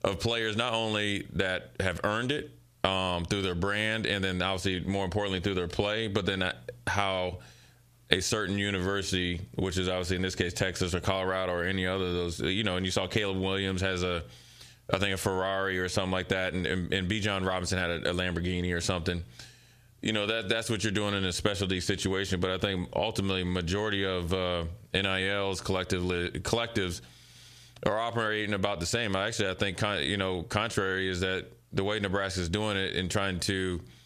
of players, not only that have earned it. Um, through their brand, and then obviously more importantly through their play. But then how a certain university, which is obviously in this case Texas or Colorado or any other of those, you know. And you saw Caleb Williams has a, I think a Ferrari or something like that, and and, and B. John Robinson had a, a Lamborghini or something. You know that that's what you're doing in a specialty situation. But I think ultimately majority of uh, NILs collectively, collectives are operating about the same. Actually, I think kind of, you know contrary is that the way is doing it and trying to